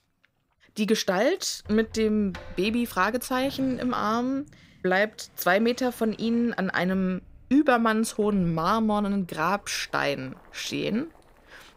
Die Gestalt mit dem Baby Fragezeichen im Arm bleibt zwei Meter von ihnen an einem übermannshohen marmornen Grabstein stehen.